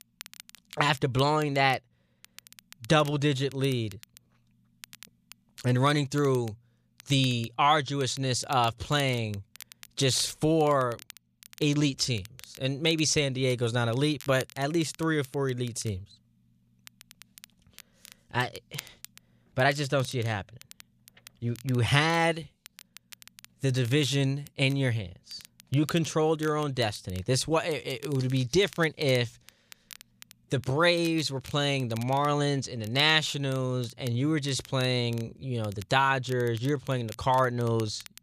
after blowing that double digit lead and running through the arduousness of playing just four elite teams and maybe San Diego's not elite but at least three or four elite teams i but I just don't see it happening you you had the division in your hands you controlled your own destiny this what it would be different if the Braves were playing the Marlins and the Nationals, and you were just playing, you know, the Dodgers. You're playing the Cardinals.